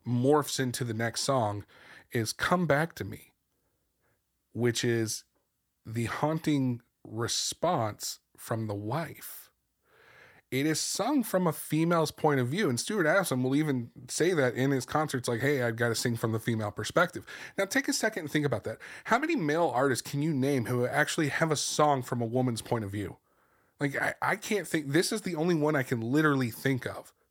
morphs into the next song is come back to me which is the haunting response from the wife it is sung from a female's point of view, and Stuart Asm will even say that in his concerts, like, "Hey, I've got to sing from the female perspective." Now, take a second and think about that. How many male artists can you name who actually have a song from a woman's point of view? Like, I, I can't think. This is the only one I can literally think of